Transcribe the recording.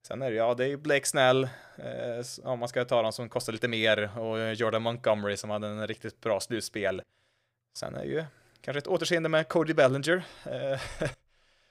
Sen är det ju, ja, det är Blake Snell, om ja, man ska ta dem som kostar lite mer, och Jordan Montgomery som hade en riktigt bra slutspel. Sen är det ju kanske ett återseende med Cody Bellinger. Eh,